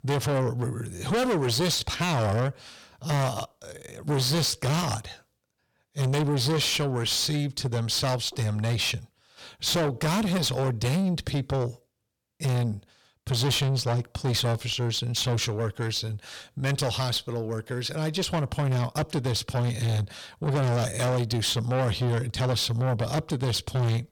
therefore, whoever resists power, uh, resists God. And they resist shall receive to themselves damnation. So God has ordained people in positions like police officers and social workers and mental hospital workers. And I just want to point out up to this point, and we're going to let Ellie do some more here and tell us some more, but up to this point,